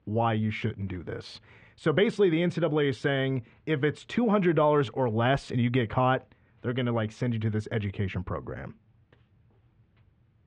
why you shouldn't do this so basically the ncaa is saying if it's $200 or less and you get caught they're going to like send you to this education program